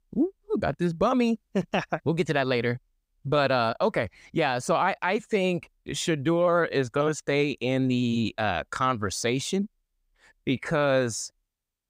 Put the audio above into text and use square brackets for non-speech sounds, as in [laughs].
We got this bummy. [laughs] we'll get to that later. But uh, okay. Yeah. So I, I think Shador is going to stay in the uh, conversation because